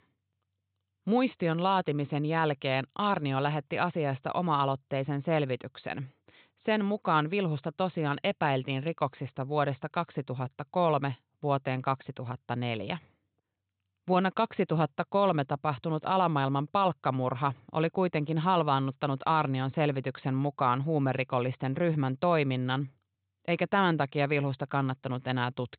Muistion laatimisen jälkeen Arnio lähetti asiasta oma-aloitteisen selvityksen. Sen mukaan Vilhusta tosiaan epäiltiin rikoksista vuodesta 2003 vuoteen 2004. Vuonna 2003 tapahtunut Alamaailman palkkamurha oli kuitenkin halvaannuttanut Arnion selvityksen mukaan huumerikollisten ryhmän toiminnan, eikä tämän takia Vilhusta kannattanut enää